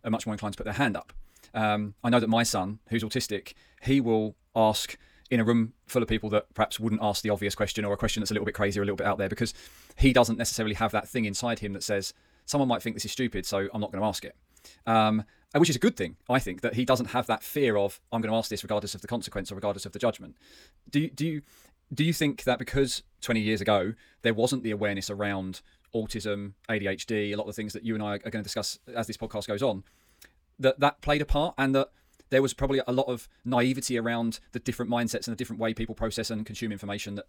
are much more inclined to put their hand up um, i know that my son who's autistic he will Ask in a room full of people that perhaps wouldn't ask the obvious question or a question that's a little bit crazy or a little bit out there because he doesn't necessarily have that thing inside him that says someone might think this is stupid, so I'm not going to ask it. Um, which is a good thing, I think that he doesn't have that fear of I'm going to ask this regardless of the consequence or regardless of the judgment. Do you, do you, do you think that because 20 years ago, there wasn't the awareness around autism, ADHD, a lot of the things that you and I are going to discuss as this podcast goes on, that that played a part, and that there was probably a lot of naivety around the different mindsets and the different way people process and consume information.